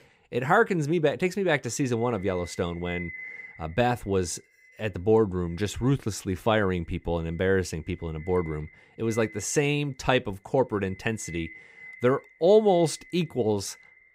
It harkens me back takes me back to season one of Yellowstone when uh, Beth was at the boardroom just ruthlessly firing people and embarrassing people in a boardroom. It was like the same type of corporate intensity. they're almost equals